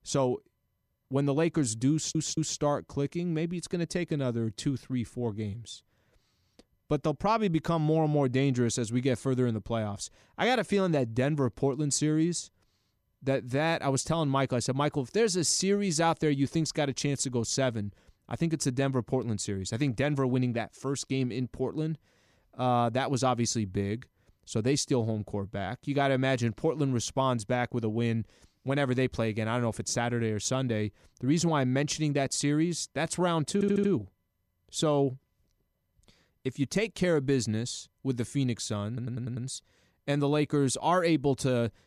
so when the lakers do start clicking, maybe it's going to take another two, three, four games. but they'll probably become more and more dangerous as we get further in the playoffs. i got a feeling that denver-portland series, that that i was telling michael, i said, michael, if there's a series out there you think's got a chance to go seven, I think it's a Denver Portland series. I think Denver winning that first game in Portland, uh, that was obviously big. So they steal home court back. You got to imagine Portland responds back with a win whenever they play again. I don't know if it's Saturday or Sunday. The reason why I'm mentioning that series, that's round 2. So if you take care of business with the Phoenix Suns and the Lakers are able to